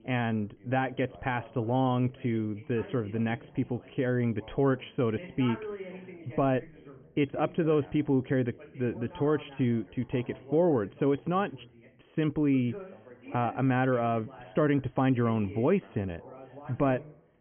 And that gets passed along to the sort of the next people carrying the torch, so to speak. But it's up to those people who carry the, the, the torch to to take it forward. So it's not simply uh, a matter of starting to find your own voice in it, but